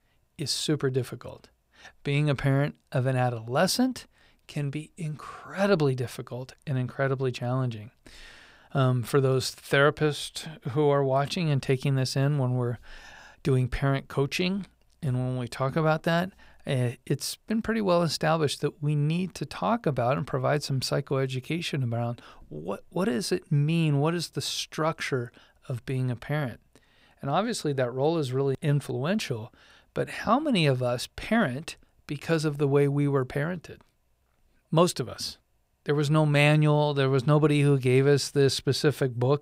is super difficult. Being a parent of an adolescent can be incredibly difficult and incredibly challenging. Um, for those therapists who are watching and taking this in when we're doing parent coaching, and when we talk about that it's been pretty well established that we need to talk about and provide some psychoeducation around what, what does it mean what is the structure of being a parent and obviously that role is really influential but how many of us parent because of the way we were parented most of us there was no manual. There was nobody who gave us this specific